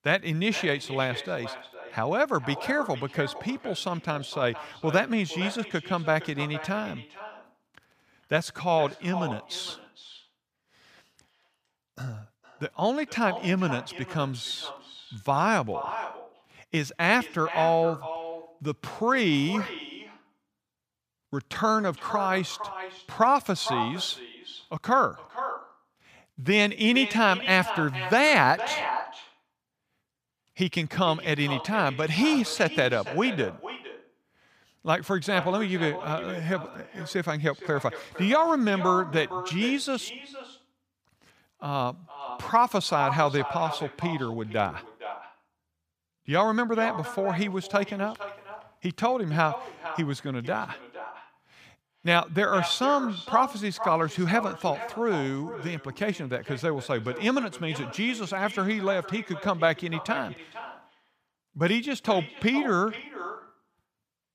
That initiates the last days. However, be careful because people sometimes say, well, that means Jesus could come back at any time. That's called imminence. the only time imminence becomes viable is after all the pre-return of Christ prophecies occur, then any time after that he can come at any time. But he set that up; we didn't. Like for example, let me give you a help, see if I can help clarify. Do y'all remember that Jesus uh, prophesied how the apostle Peter would die? Do y'all remember that before he was taken up? He told him how he was going to die. Now, there are some prophecy scholars who haven't thought through the implication of that because they will say, but imminence means that Jesus, after he left, he could come back anytime. But he just told Peter